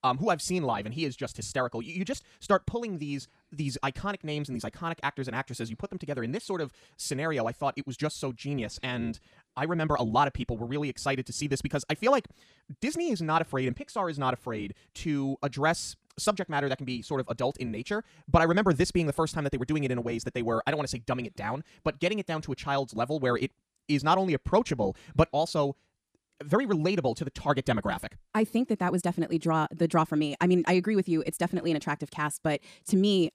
Um, who i've seen live and he is just hysterical you, you just start pulling these these iconic names and these iconic actors and actresses you put them together in this sort of scenario i thought it was just so genius and i remember a lot of people were really excited to see this because i feel like disney is not afraid and pixar is not afraid to address subject matter that can be sort of adult in nature but i remember this being the first time that they were doing it in a ways that they were i don't want to say dumbing it down but getting it down to a child's level where it is not only approachable but also very relatable to the target demographic I think that that was definitely draw the draw for me. I mean, I agree with you. It's definitely an attractive cast, but to me,